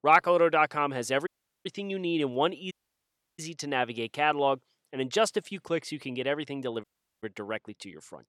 RockAuto.com has everything you need in one easy to navigate catalog. And in just a few clicks, you can get everything delivered directly to your